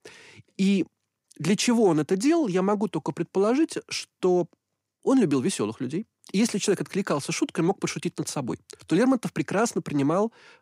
И для чего он это делал, я могу только предположить, что он любил веселых людей. И если человек откликался шуткой, мог пошутить над собой, то Лермонтов прекрасно принимал